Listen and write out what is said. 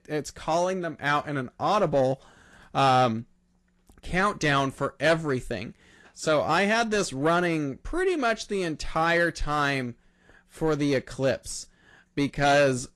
it's calling them out in an audible um, countdown for everything. So, I had this running pretty much the entire time for the eclipse because